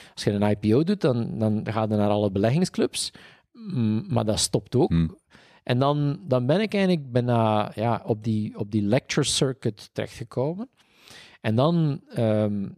als je een IPO doet, dan, dan ga je naar alle beleggingsclubs, maar dat stopt ook. Hmm. En dan, dan ben ik eigenlijk bijna ja, op, die, op die lecture circuit terechtgekomen. En dan, um,